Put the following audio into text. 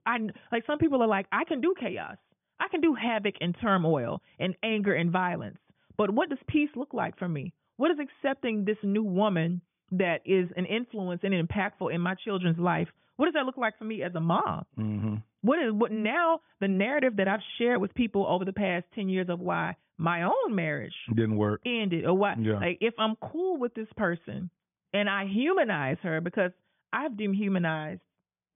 i like some people are like i can do chaos i can do havoc and turmoil and anger and violence but what does peace look like for me what is accepting this new woman that is an influence and impactful in my children's life what does that look like for me as a mom mm-hmm. what is what now the narrative that i've shared with people over the past 10 years of why my own marriage didn't work ended or why yeah. like, if i'm cool with this person and i humanize her because i've dehumanized